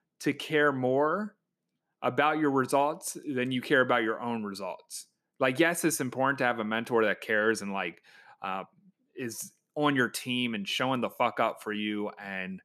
to care more about your results than you care about your own results. Like, yes, it's important to have a mentor that cares and like uh, is on your team and showing the fuck up for you and